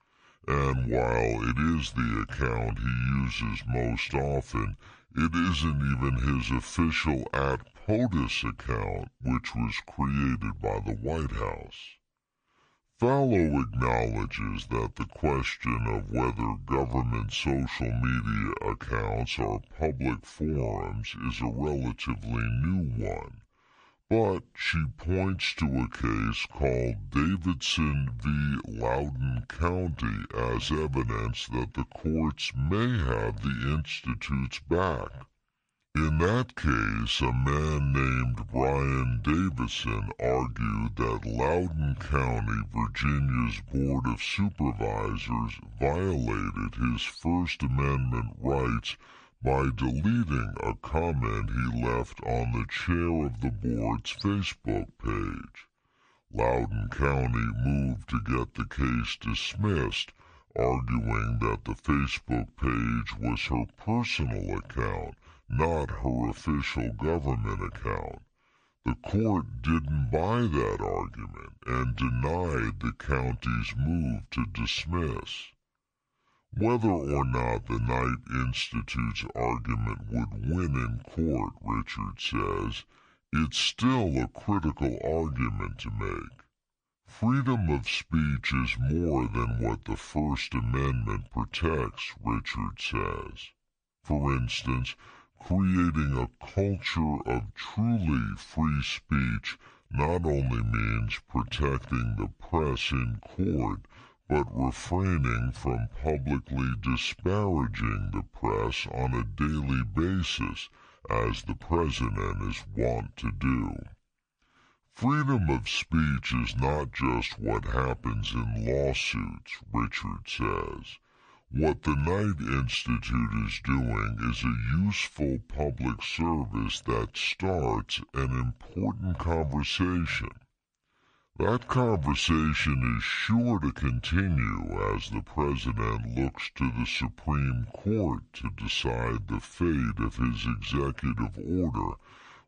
And while it is the account he uses most often, it isn't even his official at POTUS account, which was created by the White House. Fallow acknowledges that the question of whether government social media accounts are public forums is a relatively new one, but she points to a case called Davidson v. Loudoun County as evidence that the courts may have the Institute's back. In that case, a man named Brian Davison argued that Loudoun County, Virginia's Board of Supervisors violated his First Amendment rights by deleting a comment he left on the chair of the board's Facebook page. Loudoun County moved to get the case dismissed, arguing that the Facebook page was her personal account, not her official government account. The court didn't buy that argument and denied the county's move to dismiss. Whether or not the Knight Institute's argument would win in court, Richard says, it's still a critical argument to make. Freedom of speech is more than what the First Amendment protects, Richard says. For instance, creating a culture of truly free speech not only means protecting the press in court, but refraining from publicly disparaging the press on a daily basis, as the president is wont to do. Freedom of speech is not just what happens in lawsuits, Richard says. What the Knight Institute is doing is a useful public service that starts an important conversation. That conversation is sure to continue as the president looks to the Supreme Court to decide the fate of his executive order,